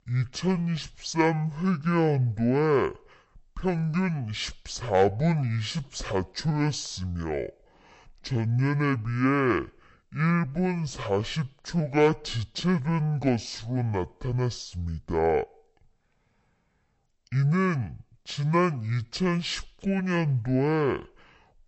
2023 회계연도에 평균 14분 24초였으며 전년에 비해 1분 40초가 지체된 것으로 나타났습니다. 이는 지난 2019년도에